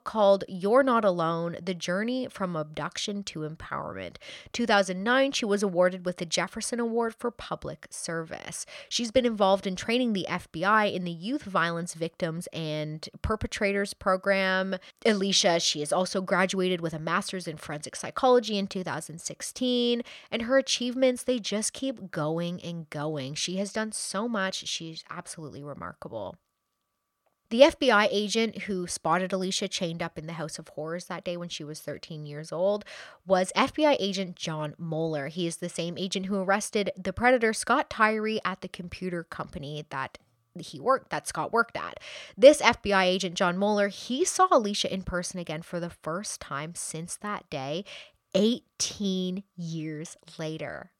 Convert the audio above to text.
called *You're Not Alone: The Journey from Abduction to Empowerment*. Two thousand nine, she was awarded with the Jefferson Award for Public Service. She's been involved in training the FBI in the Youth Violence Victims and Perpetrators Program. Alicia, she has also graduated with a master's in forensic psychology in two thousand sixteen, and her achievements—they just keep going and. Going. She has done so much. She's absolutely remarkable. The FBI agent who spotted Alicia chained up in the House of Horrors that day when she was 13 years old was FBI agent John Moeller. He is the same agent who arrested the predator Scott Tyree at the computer company that he worked, that Scott worked at. This FBI agent John Moeller, he saw Alicia in person again for the first time since that day. 18 years later,